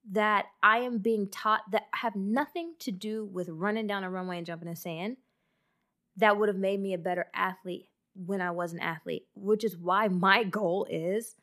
That I am being taught that have nothing to do with running down a runway and jumping in sand that would have made me a better athlete when I was an athlete, which is why my goal is